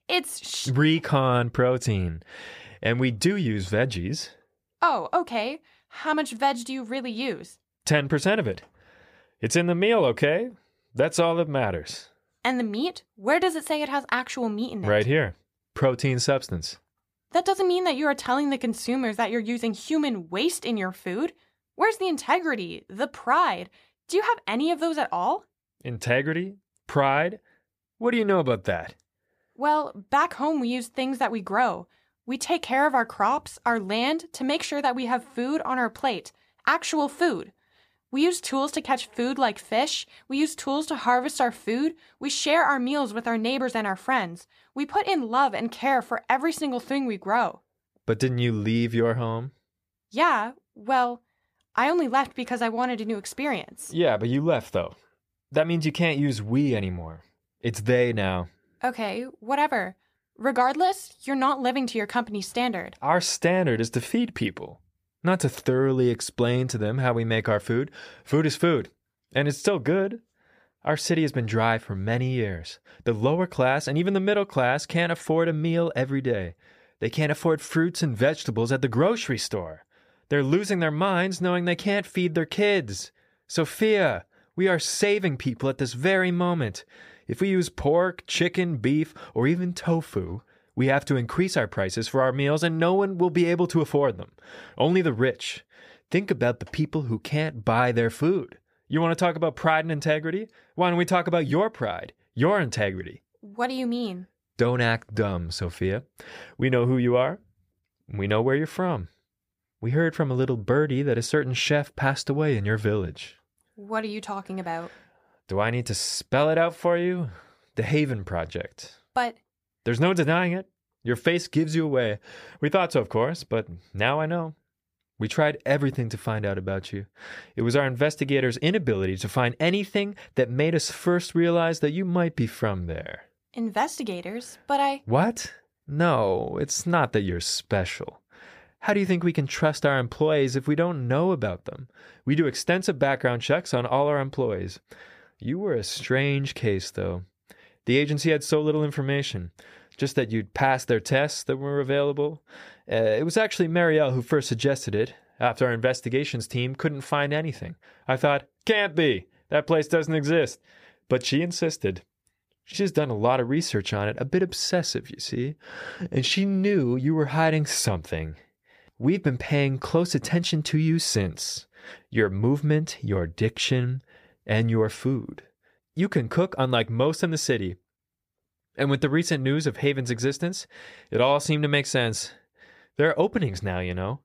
it's sh- recon protein. And we do use veggies. Oh, okay. How much veg do you really use? 10% of it. It's in the meal, okay? That's all that matters. And the meat? Where does it say it has actual meat in right it? Right here. Protein substance. That doesn't mean that you are telling the consumers that you're using human waste in your food. Where's the integrity? The pride? Do you have any of those at all? Integrity? Pride? What do you know about that? Well, back home we use things that we grow. We take care of our crops, our land, to make sure that we have food on our plate. Actual food. We use tools to catch food like fish. We use tools to harvest our food. We share our meals with our neighbors and our friends. We put in love and care for every single thing we grow. But didn't you leave your home? Yeah, well, I only left because I wanted a new experience. Yeah, but you left though. That means you can't use we anymore. It's they now. Okay, whatever. Regardless, you're not living to your company's standard. Our standard is to feed people, not to thoroughly explain to them how we make our food. Food is food, and it's still good. Our city has been dry for many years. The lower class and even the middle class can't afford a meal every day. They can't afford fruits and vegetables at the grocery store. They're losing their minds knowing they can't feed their kids. Sophia, we are saving people at this very moment. If we use pork, chicken, beef, or even tofu, we have to increase our prices for our meals and no one will be able to afford them. Only the rich. Think about the people who can't buy their food. You want to talk about pride and integrity? Why don't we talk about your pride, your integrity? What do you mean? Don't act dumb, Sophia. We know who you are. And we know where you're from. We heard from a little birdie that a certain chef passed away in your village. What are you talking about? Do I need to spell it out for you? The Haven Project. But? There's no denying it. Your face gives you away. We thought so, of course, but now I know. We tried everything to find out about you. It was our investigators' inability to find anything that made us first realize that you might be from there. Investigators? But I. What? No, it's not that you're special. How do you think we can trust our employees if we don't know about them? We do extensive background checks on all our employees. You were a strange case, though. The agency had so little information. Just that you'd passed their tests that were available. Uh, it was actually Marielle who first suggested it, after our investigations team couldn't find anything. I thought, can't be! That place doesn't exist! But she insisted. She's done a lot of research on it, a bit obsessive, you see. And she knew you were hiding something. We've been paying close attention to you since. Your movement, your diction... And your food. You can cook unlike most in the city. And with the recent news of Haven's existence, it all seemed to make sense. There are openings now, you know,